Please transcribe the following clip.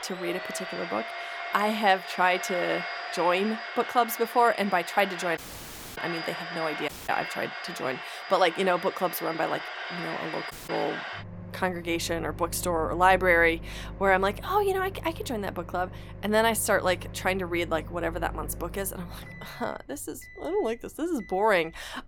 to read a particular book. I have tried to join book clubs before, and by tried to join, I mean they have no idea I've tried to join, but like, you know, book clubs run by like, you know, a local congregation or bookstore or library where i'm like oh you know i, I could join that book club and then i start like trying to read like whatever that month's book is and i'm like huh, this is i don't like this this is boring